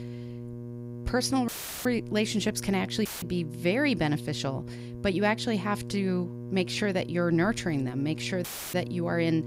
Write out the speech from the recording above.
Personal relationships can actually be very beneficial, but you actually have to make sure that you're nurturing them, make sure that you are in